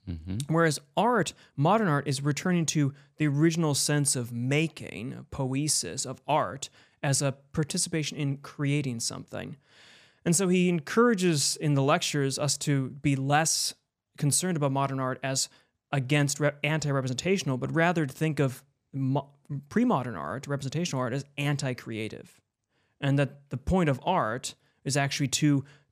mm-hmm. whereas art modern art is returning to the original sense of making poesis of art as a participation in creating something and so he encourages in the lectures us to be less concerned about modern art as against re- anti-representational but rather to think of mo- Pre-modern art, representational art, is anti-creative, and that the point of art is actually to